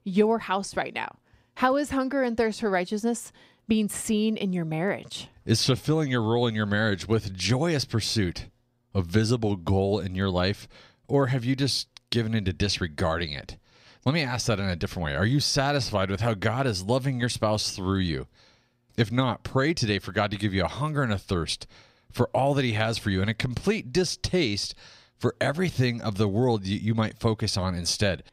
your house right now how is hunger and thirst for righteousness being seen in your marriage. is fulfilling your role in your marriage with joyous pursuit a visible goal in your life or have you just given into disregarding it. Let me ask that in a different way. Are you satisfied with how God is loving your spouse through you? If not, pray today for God to give you a hunger and a thirst for all that he has for you and a complete distaste for everything of the world you might focus on instead.